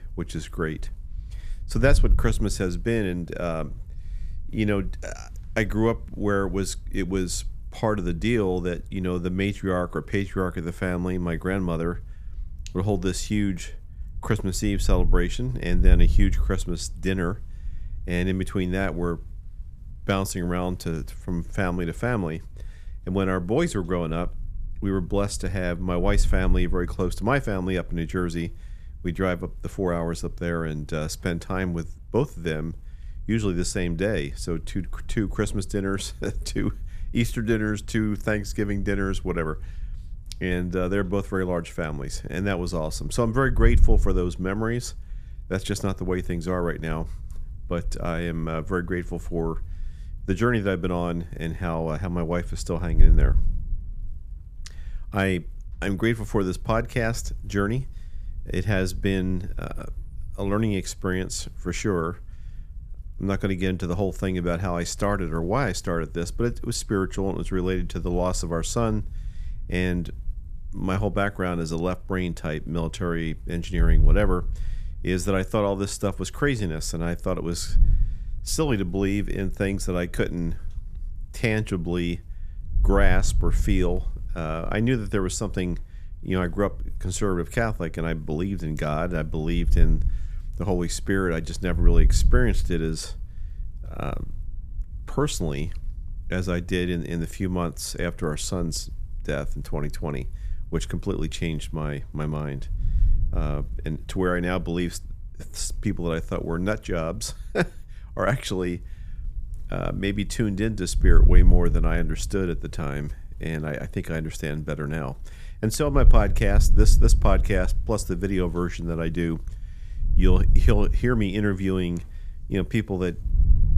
which is great. So that's what Christmas has been, and uh, you know. Uh, I grew up where it was it was part of the deal that you know the matriarch or patriarch of the family my grandmother would hold this huge Christmas Eve celebration and then a huge Christmas dinner and in between that we're bouncing around to from family to family and when our boys were growing up we were blessed to have my wife's family very close to my family up in New Jersey we drive up the 4 hours up there and uh, spend time with both of them Usually the same day. So, two, two Christmas dinners, two Easter dinners, two Thanksgiving dinners, whatever. And uh, they're both very large families. And that was awesome. So, I'm very grateful for those memories. That's just not the way things are right now. But I am uh, very grateful for the journey that I've been on and how, uh, how my wife is still hanging in there. I, I'm grateful for this podcast journey. It has been uh, a learning experience for sure. I'm not going to get into the whole thing about how I started or why I started this, but it was spiritual and it was related to the loss of our son. And my whole background as a left-brain type, military, engineering, whatever, is that I thought all this stuff was craziness and I thought it was silly to believe in things that I couldn't tangibly grasp or feel. Uh, I knew that there was something, you know, I grew up conservative Catholic and I believed in God, I believed in... The Holy Spirit, I just never really experienced it as um, personally as I did in, in the few months after our son's death in 2020, which completely changed my my mind, uh, and to where I now believe people that I thought were nut jobs are actually uh, maybe tuned into spirit way more than I understood at the time, and I, I think I understand better now. And so my podcast, this this podcast plus the video version that I do. You'll, you'll hear me interviewing, you know, people that